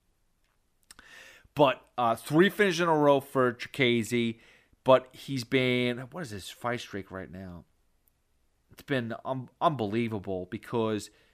But uh, three finishes in a row for Trichese, but he's been – what is his fight streak right now? It's been un- unbelievable because